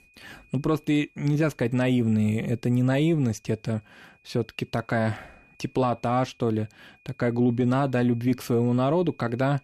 ну просто нельзя сказать наивные, это не наивность, это все-таки такая теплота, что ли, такая глубина да, любви к своему народу, когда